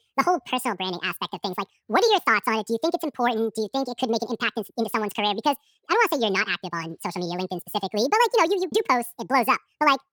the whole personal branding aspect of things. Like, what are your thoughts on it? Do you think it's important? Do you think it could make an impact into someone's career? Because I don't want to say you're not active on social media, LinkedIn specifically, but like you know, you you do posts, it blows up, but like